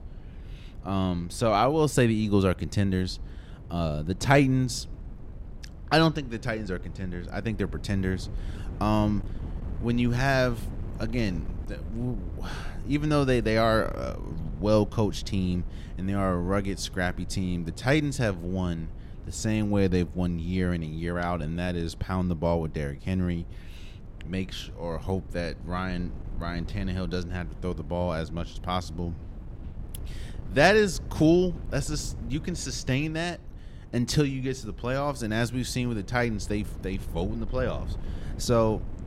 Um, so I will say the Eagles are contenders. Uh, the Titans. I don't think the Titans are contenders. I think they're pretenders. Um, when you have again, the, even though they, they are a well coached team and they are a rugged scrappy team, the Titans have won the same way they've won year in and year out, and that is pound the ball with Derrick Henry, Make sure, or hope that Ryan Ryan Tannehill doesn't have to throw the ball as much as possible. That is cool. That's just, you can sustain that. Until you get to the playoffs, and as we've seen with the Titans, they they fold in the playoffs. So,